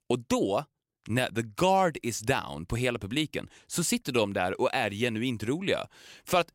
Och då, när the guard is down på hela publiken, så sitter de där och är genuint roliga. För att